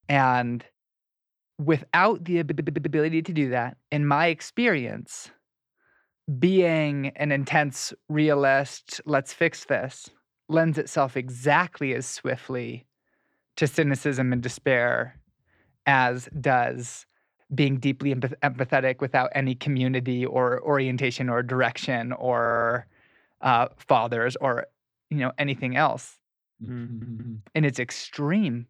And without the ability to do that, in my experience, being an intense realist, let's fix this, lends itself exactly as swiftly. To cynicism and despair, as does being deeply empath- empathetic without any community or orientation or direction or uh, fathers or, you know, anything else, mm-hmm. in its extreme